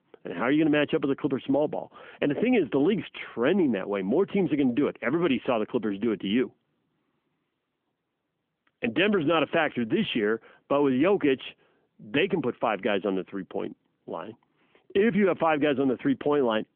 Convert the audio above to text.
And how are you going to match up with the Clippers small ball? And the thing is, the league's trending that way. More teams are going to do it. Everybody saw the Clippers do it to you. And Denver's not a factor this year, but with Jokic, they can put five guys on the three point line. If you have five guys on the three point line